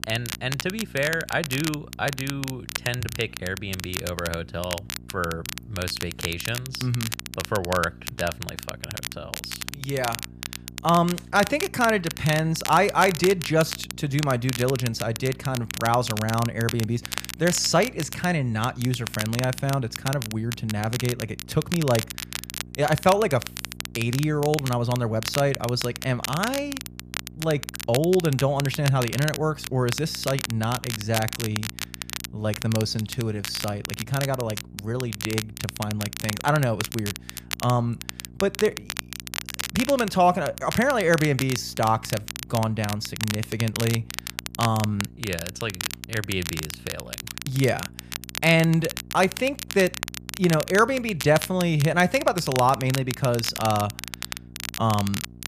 And and to be fair, I do I do tend to pick Airbnb over a hotel for most vacations, mm-hmm. but for work, definitely fucking hotels. Yeah. Um, i think it kind of depends I, I did just to do my due diligence i did kind of browse around airbnb's their site is kind of not user friendly i found it's kind of weird to navigate like it took me like i felt like a 80 year old when i was on their website i was like am i like old and don't understand how the internet works or is this site not exactly like the most intuitive site like you kind of gotta like really dig to find like things i don't know it was weird um, but there People have been talking. Apparently, Airbnb's stocks have gone down significantly. Um, yeah, it's like Airbnb is failing. Yeah, and I think that you know Airbnb definitely. hit And I think about this a lot, mainly because uh, um,